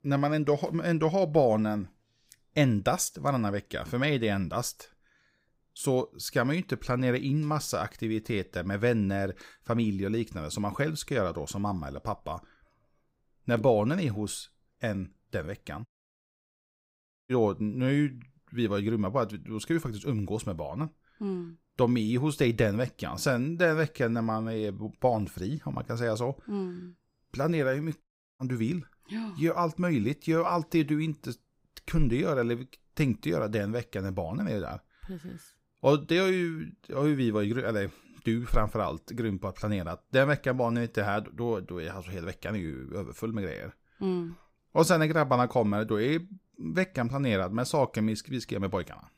när man ändå, ändå har barnen Endast varannan vecka, för mig är det endast. Så ska man ju inte planera in massa aktiviteter med vänner, familj och liknande som man själv ska göra då som mamma eller pappa. När barnen är hos en den veckan. då, nu vi var ju vi varit grymma på att då ska vi faktiskt umgås med barnen. Mm. De är hos dig den veckan. Sen den veckan när man är barnfri, om man kan säga så. Mm. Planera hur mycket fan du vill. Ja. Gör allt möjligt, gör allt det du inte kunde göra eller tänkte göra den veckan när barnen är där. Precis. Och det har ju, har ju vi var, eller du framförallt, grymt på att planera. Den veckan barnen är inte är här, då, då är alltså hela veckan är ju överfull med grejer. Mm. Och sen när grabbarna kommer, då är veckan planerad med saker vi skrev med pojkarna.